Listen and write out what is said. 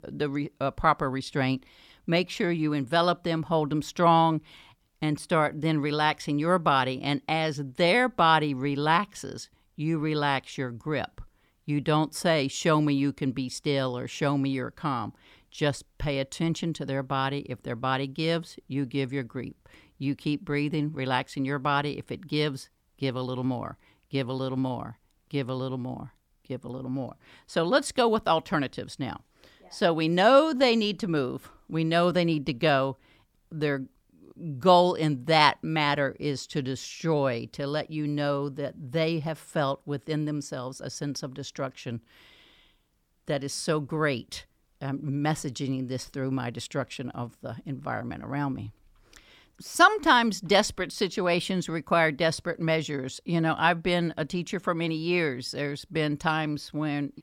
the re, uh, proper restraint, make sure you envelop them, hold them strong, and start then relaxing your body. And as their body relaxes, you relax your grip. You don't say, show me you can be still or show me you're calm. Just pay attention to their body. If their body gives, you give your grip. You keep breathing, relaxing your body. If it gives, give a little more give a little more give a little more give a little more so let's go with alternatives now yeah. so we know they need to move we know they need to go their goal in that matter is to destroy to let you know that they have felt within themselves a sense of destruction that is so great am messaging this through my destruction of the environment around me sometimes desperate situations require desperate measures you know i've been a teacher for many years there's been times when